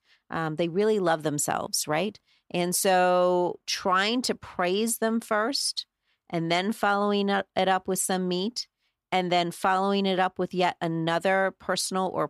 um, they really love themselves, right? And so trying to praise them first and then following it up with some meat and then following it up with yet another personal or